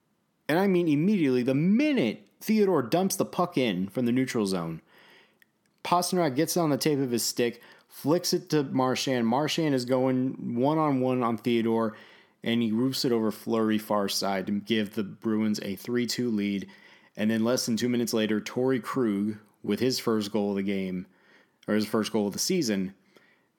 and I mean immediately, the minute Theodore dumps the puck in from the neutral zone, Pasternak gets it on the tape of his stick. Flicks it to Marshan. Marshan is going one on one on Theodore, and he roofs it over Flurry far side to give the Bruins a three two lead. And then less than two minutes later, Tori Krug with his first goal of the game, or his first goal of the season,